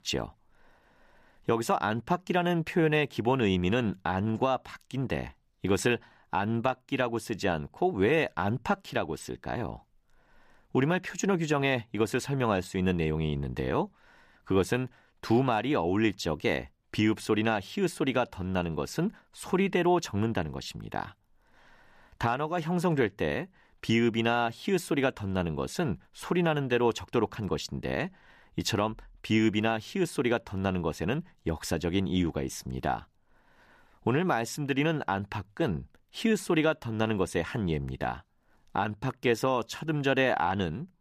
여기서 안팎기라는 표현의 기본 의미는 안과 밖인데 이것을 안박기라고 쓰지 않고 왜 안팎이라고 쓸까요? 우리말 표준어 규정에 이것을 설명할 수 있는 내용이 있는데요. 그것은 두 말이 어울릴 적에 비읍 소리나 히읗 소리가 덧나는 것은 소리대로 적는다는 것입니다. 단어가 형성될 때 비읍이나 히읗 소리가 덧나는 것은 소리 나는 대로 적도록 한 것인데 이처럼 비읍이나 히읗 소리가 덧나는 것에는 역사적인 이유가 있습니다. 오늘 말씀드리는 안팎은 히읗 소리가 덧나는 것의 한 예입니다. 안팎에서첫음절의 안은